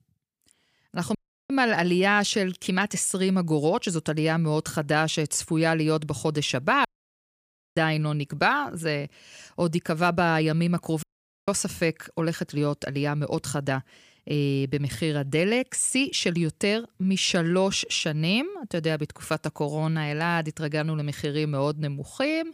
אנחנו מדברים על עלייה של כמעט 20 אגורות, שזאת עלייה מאוד חדה שצפויה להיות בחודש הבא. עדיין לא נקבע, זה עוד ייקבע בימים הקרובים, ללא ספק הולכת להיות עלייה מאוד חדה אה, במחיר הדלק. שיא של יותר משלוש שנים. אתה יודע, בתקופת הקורונה אלעד התרגלנו למחירים מאוד נמוכים.